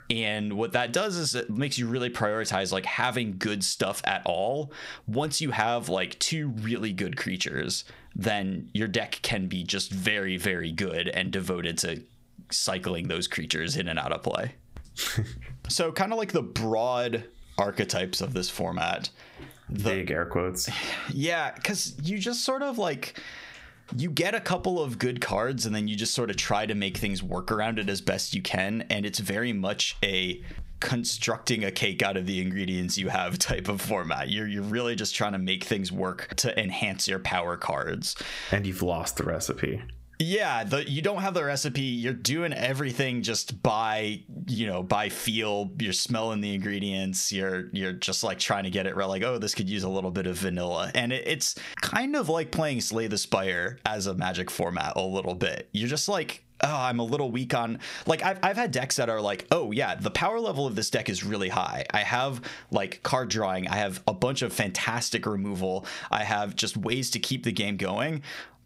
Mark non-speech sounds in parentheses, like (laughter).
And what that does is it makes you really prioritize like having good stuff at all. Once you have like two really good creatures, then your deck can be just very, very good and devoted to cycling those creatures in and out of play. (laughs) so, kind of like the broad archetypes of this format. The... Big air quotes. Yeah. Cause you just sort of like. You get a couple of good cards and then you just sort of try to make things work around it as best you can. And it's very much a constructing a cake out of the ingredients you have type of format. You're, you're really just trying to make things work to enhance your power cards. And you've lost the recipe. Yeah, the you don't have the recipe. You're doing everything just by. You know, by feel, you're smelling the ingredients. You're you're just like trying to get it right. Like, oh, this could use a little bit of vanilla, and it, it's kind of like playing Slay the Spire as a magic format a little bit. You're just like, oh, I'm a little weak on. Like, I've I've had decks that are like, oh yeah, the power level of this deck is really high. I have like card drawing. I have a bunch of fantastic removal. I have just ways to keep the game going.